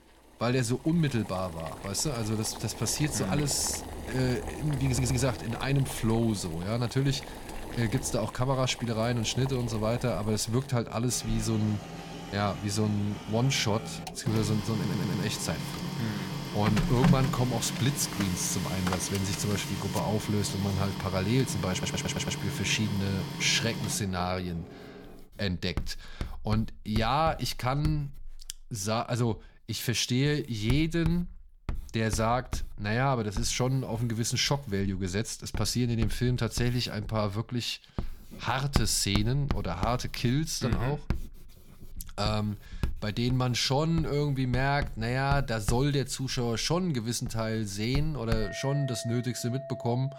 weil der so unmittelbar war, weißt du? Also das, das passiert so mhm. alles, äh, in, wie gesagt, in einem Flow, so, ja, natürlich. Gibt es da auch Kameraspielereien und Schnitte und so weiter, aber es wirkt halt alles wie so ein ja wie so ein One-Shot, beziehungsweise so ein, so ein Echtzeitfilm. Mhm. Und irgendwann kommen auch Splitscreens zum Einsatz, wenn sich zum Beispiel die Gruppe auflöst und man halt parallel zum Beispiel verschiedene Schreckenszenarien entdeckt. Und ja, ich kann, sa- also ich verstehe jeden, der sagt, na ja, aber das ist schon auf einen gewissen Schock-Value gesetzt. Es passieren in dem Film tatsächlich ein paar wirklich harte Szenen oder harte Kills dann mhm. auch, ähm, bei denen man schon irgendwie merkt, naja, da soll der Zuschauer schon einen gewissen Teil sehen oder schon das Nötigste mitbekommen,